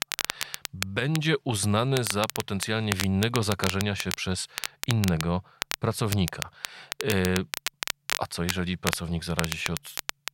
będzie uznany za potencjalnie winnego zakażenia się przez innego pracownika. A co, jeżeli pracownik zarazi się od